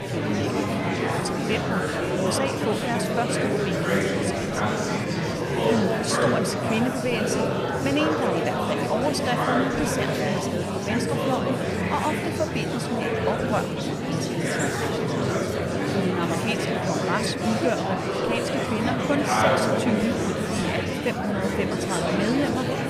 og til november kan USA få deres første kvindelige vicepræsident. En historisk kvindebevægelse, men en der er i hvert fald i overskrifterne især finder sted på venstrefløjen og ofte forbindes med et oprør mod præsident Trump. I den amerikanske kongres udgør republikanske kvinder kun 26 ud af de alt 535 medlemmer,